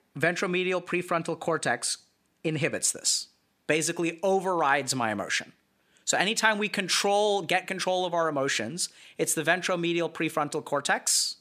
ventromedial prefrontal cortex inhibits this basically overrides my emotion so anytime we control get control of our emotions it's the ventromedial prefrontal cortex